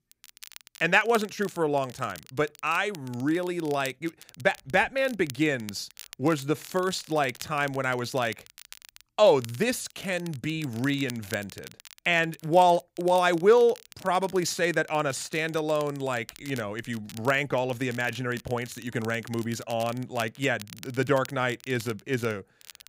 and that wasn't true for a long time, but I really like Batman Begins. Was the first like time when I was like, "Oh, this can be reinvented." and while while i will probably say that on a standalone like you know if you rank all of the imaginary points that you can rank movies on like yeah the dark knight is a is a